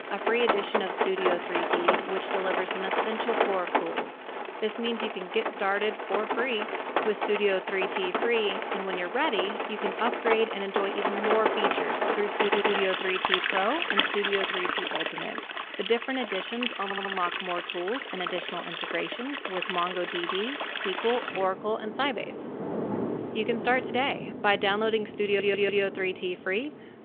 a free edition of Studio 3T, which delivers an essential core of tools. This means you can get started for free with Studio 3T Free. And when you're ready, you can upgrade and enjoy even more features through Studio 3T Pro and Studio 3T Ultimate. The different editions unlock more tools and additional integrations with MongoDB, SQL, Oracle, and Sybase. You can start today by downloading Studio 3T Free,